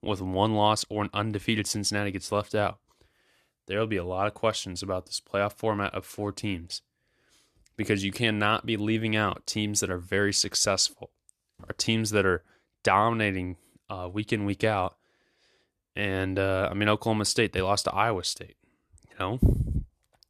with one loss or an undefeated Cincinnati gets left out, there will be a lot of questions about this playoff format of four teams because you cannot be leaving out teams that are very successful, or teams that are dominating uh, week in week out, and uh, I mean Oklahoma State they lost to Iowa State. No,